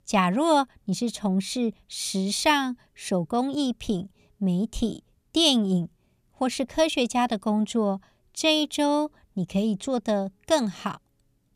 假若你是从事时尚、手工艺品、媒体、电影。或是科学家的工作，这一周你可以做得更好